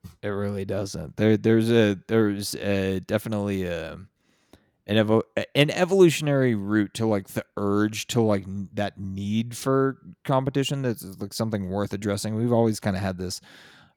It really doesn't. There, there's a, there's a definitely a. An, evo- an evolutionary route to like the urge to like n- that need for competition that's like something worth addressing. we've always kind of had this